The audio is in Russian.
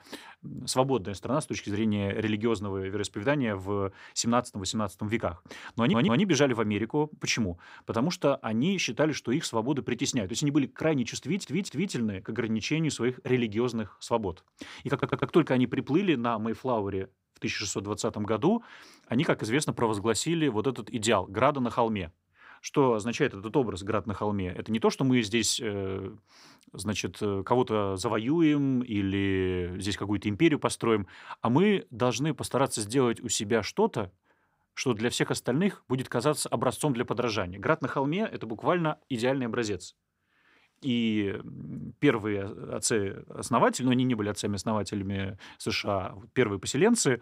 свободная страна с точки зрения религиозного вероисповедания в 17-18 веках. Но они бежали в Америку. Почему? Потому что они считали, что их свободу притесняют. То есть они были крайне чувствительны к ограничению своих религиозных свобод. И как только они приплыли на Мэйфлауэре, в 1620 году они, как известно, провозгласили вот этот идеал «Града на холме». Что означает этот образ «Град на холме»? Это не то, что мы здесь э, значит, кого-то завоюем или здесь какую-то империю построим, а мы должны постараться сделать у себя что-то, что для всех остальных будет казаться образцом для подражания. «Град на холме» — это буквально идеальный образец. И первые отцы-основатели, но они не были отцами-основателями США, первые поселенцы,